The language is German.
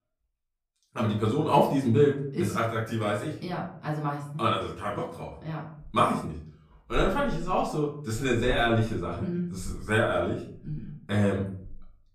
aber die Person auf diesem Bild ich, ist attraktiver als ich. Ja, also mach es nicht. Und also kein Bock drauf. Ja. Mach ich nicht. Und dann fand ich es auch so, das ist eine sehr ehrliche Sache. Mhm. Das ist sehr ehrlich. Mhm. Ähm,